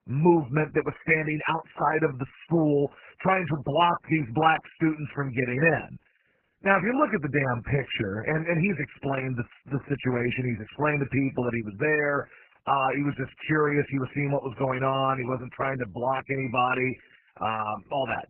movement that was standing outside of the school trying to block these black students from getting in. Now, if you look at the damn picture, and, and he's explained the situation, he's explained to people that he was there, uh, he was just curious, he was seeing what was going on, he wasn't trying to block anybody, um, all that.